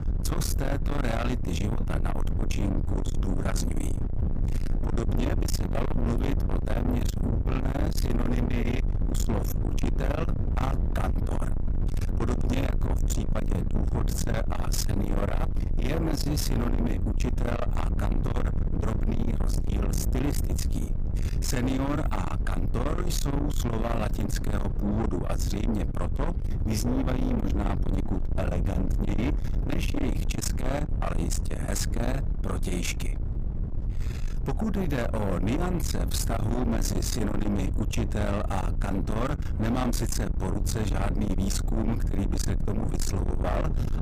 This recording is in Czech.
co z této reality života na odpočinku zdůrazňují. Podobně by se dalo mluvit o téměř úplné synonymii u slov učitel a kantor. Podobně jako v případě důchodce a seniora, je mezi synonymy učitel a kantor drobný rozdíl stylistický. Senior a kantor jsou slova latinského původu a zřejmě proto vyznívají možná poněkud elegantněji než jejich české, ale jistě hezké protějšky. Pokud jde o niance vztahu mezi synonymy učitel a kantor, nemám sice po ruce žádný výzkum, který by se k tomu vyslovoval,